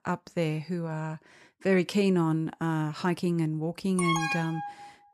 uh, up there who are very keen on, uh, hiking and walking. And, um, uh,